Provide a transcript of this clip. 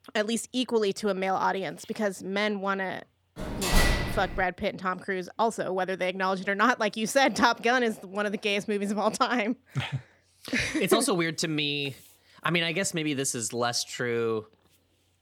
At least equally to a male audience because men want to, you know, fuck Brad Pitt and Tom Cruise also, whether they acknowledge it or not. Like you said, Top Gun is one of the gayest movies of all time. it's also weird to me. I mean, I guess maybe this is less true